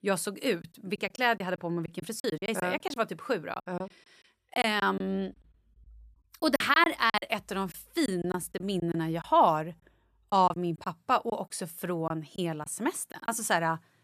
jag såg ut vilka kläder jag hade på mig och vilken frisyr. Jag, mm. jag kanske var typ sju. Då. Mm. Mm. Och Det här är ett av de finaste minnena jag har av min pappa och också från hela semestern. Alltså